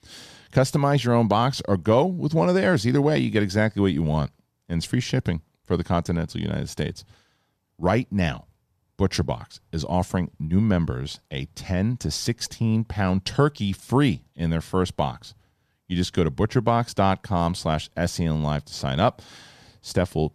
Customize your own box or go with one of theirs. Either way, you get exactly what you want and it's free shipping for the continental United States. Right now, ButcherBox is offering new members a 10- to 16-pound turkey free in their first box. You just go to butcherbox.com slash Live to sign up. Steph will